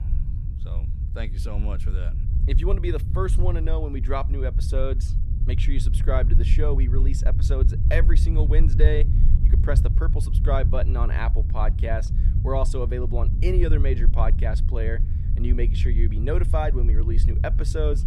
So, Thank you so much for that. If you want to be the first one to know when we drop new episodes, make sure you subscribe to the show. We release episodes every single Wednesday. You can press the purple subscribe button on Apple Podcasts. We're also available on any other major podcast player, and you make sure you be notified when we release new episodes.